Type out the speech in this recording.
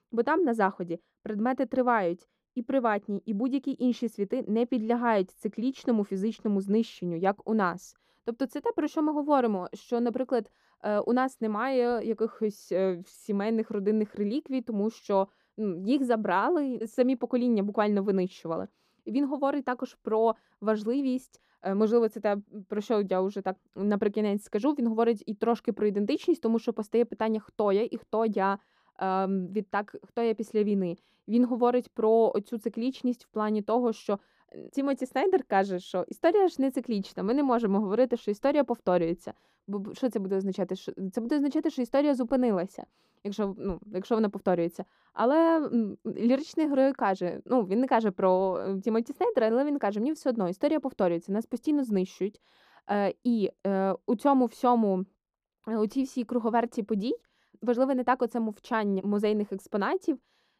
бо там на заході предмети тривають. І приватні, і будь-які інші світи не підлягають циклічному фізичному знищенню, як у нас. Тобто, це те, про що ми говоримо? Що, наприклад, у нас немає якихось сімейних родинних реліквій, тому що їх забрали, і самі покоління буквально винищували. Він говорить також про важливість, можливо, це те про що я вже так наприкінці скажу. Він говорить і трошки про ідентичність, тому що постає питання, хто я і хто я. Відтак, хто я після війни, він говорить про цю циклічність в плані того, що Тімоті Снейдер каже, що історія ж не циклічна. Ми не можемо говорити, що історія повторюється. Бо що це буде означати? Це буде означати, що історія зупинилася, якщо, ну, якщо вона повторюється. Але ліричний герой каже: ну, він не каже про Тімоті Снейдера, але він каже: мені все одно, історія повторюється, нас постійно знищують і у цьому всьому. У цій всі круговерці подій важливе не так оце мовчання музейних експонатів,